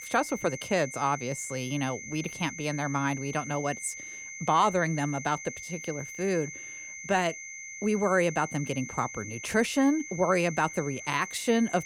stressful for the kids obviously. You know, we can't be in their mind. We don't know what's bothering them about the particular food, but we worry about them getting proper nutrition, worry about the reaction of